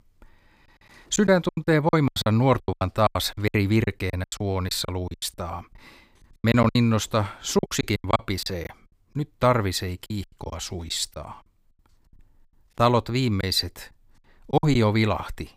Sydän tuntee voimansa nuortuvan taas, veri virkeenä suonissa luistaa. Menon innosta suksikin vapisee, nyt tarvisei kiihkoa suistaa. Talot viimeiset, ohi jo vilahti,